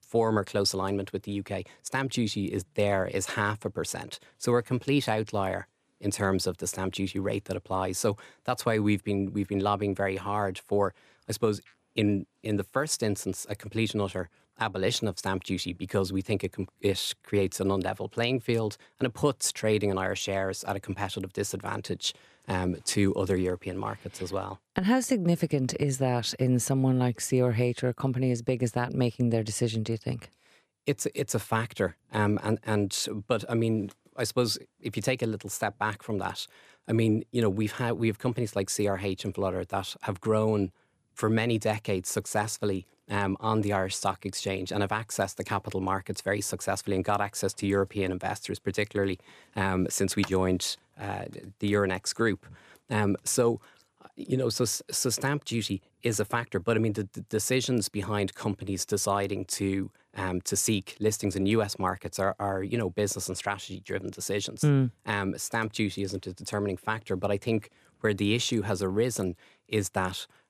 former close alignment with the uk stamp duty is there is half a percent so we're a complete outlier in terms of the stamp duty rate that applies so that's why we've been we've been lobbying very hard for i suppose in in the first instance a complete utter Abolition of stamp duty because we think it, com- it creates an unlevel playing field and it puts trading in our shares at a competitive disadvantage um, to other European markets as well. And how significant is that in someone like CRH or a company as big as that making their decision? Do you think it's it's a factor? Um, and and but I mean I suppose if you take a little step back from that, I mean you know we've had we have companies like CRH and Flutter that have grown. For many decades, successfully um, on the Irish stock exchange and have accessed the capital markets very successfully and got access to European investors, particularly um since we joined uh, the euronext group. Um so you know, so so stamp duty is a factor, but I mean the, the decisions behind companies deciding to um to seek listings in US markets are are, you know, business and strategy-driven decisions. Mm. Um stamp duty isn't a determining factor, but I think where the issue has arisen is that